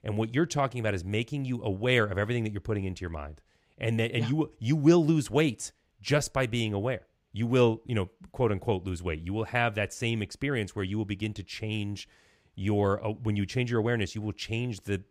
and what you're talking about is making you aware of everything that you're putting into your mind and that, and yeah. you, you will lose weight just by being aware you will you know quote unquote lose weight you will have that same experience where you will begin to change your uh, when you change your awareness you will change the